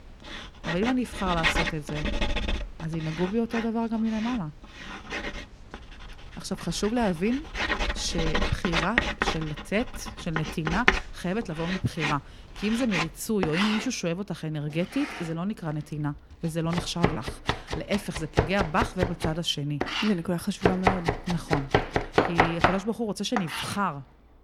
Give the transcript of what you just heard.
אבל אם אני אבחר לעשות את זה, אז ינהגו בי אותו דבר גם מלמעלה. עכשיו חשוב להבין שבחירה של לתת, של נתינה, חייבת לבוא מבחירה. כי אם זה מריצוי, או אם מישהו שואב אותך אנרגטית, זה לא נקרא נתינה, וזה לא נחשב לך. להפך, זה פוגע בך ובצד השני. זה נקודה חשובה מאוד. נכון. כי הקדוש ברוך הוא רוצה שנבחר.